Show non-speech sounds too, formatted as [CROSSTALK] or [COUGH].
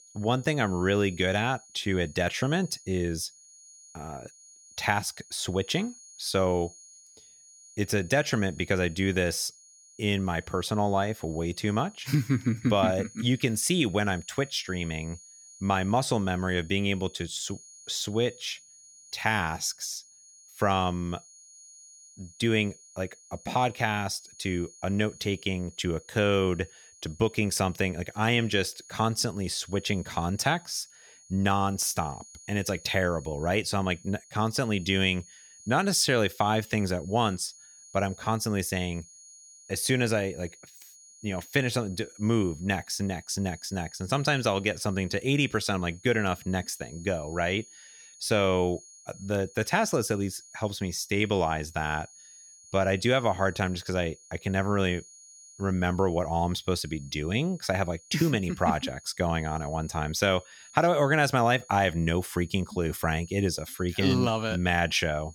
one thing I'm really good at to a detriment is uh, task switching. So it's a detriment because I do this in my personal life way too much. [LAUGHS] but you can see when I'm Twitch streaming, my muscle memory of being able to sw- switch tasks from doing like a podcast to a note taking to a code to booking something like I am just constantly switching contexts nonstop and it's like terrible right so I'm like constantly doing not necessarily five things at once but I'm constantly saying as soon as I like f- you know finish something d- move next next next next and sometimes I'll get something to eighty percent like good enough next thing go right so the the task list at least helps me stabilize that. But I do have a hard time just because I I can never really remember what all I'm supposed to be doing because I have like too many projects [LAUGHS] going on at one time. So, how do I organize my life? I have no freaking clue, Frank. It is a freaking love it. mad show